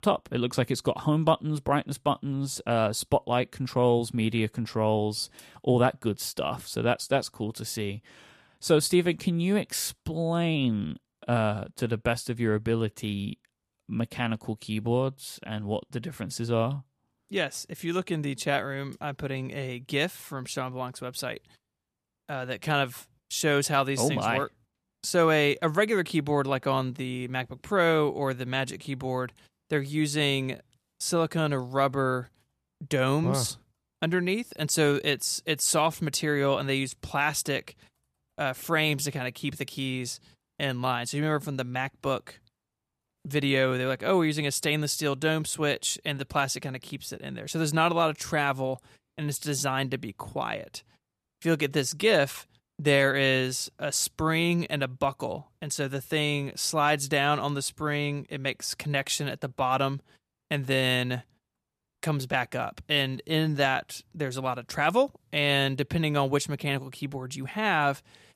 It looks like it's got home buttons, brightness buttons, uh, spotlight controls, media controls, all that good stuff. So that's that's cool to see. So Stephen, can you explain uh, to the best of your ability mechanical keyboards and what the differences are? Yes, if you look in the chat room, I'm putting a GIF from Sean Blanc's website. Uh, that kind of shows how these oh things my. work. So a, a regular keyboard like on the MacBook Pro or the magic keyboard, they're using silicone or rubber domes wow. underneath. and so it's it's soft material and they use plastic uh, frames to kind of keep the keys in line. So you remember from the MacBook video they're like, oh, we're using a stainless steel dome switch and the plastic kind of keeps it in there. So there's not a lot of travel and it's designed to be quiet. If you look at this GIF, there is a spring and a buckle, and so the thing slides down on the spring. It makes connection at the bottom, and then comes back up. And in that, there's a lot of travel. And depending on which mechanical keyboard you have,